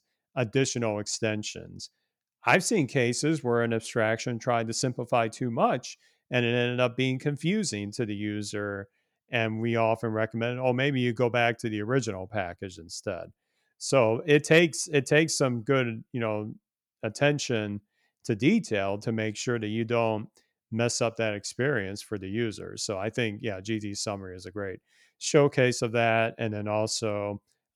additional extensions. I've seen cases where an abstraction tried to simplify too much, and it ended up being confusing to the user. And we often recommend, oh, maybe you go back to the original package instead. So it takes it takes some good, you know, attention to detail to make sure that you don't mess up that experience for the user. So I think yeah, GT Summary is a great showcase of that. And then also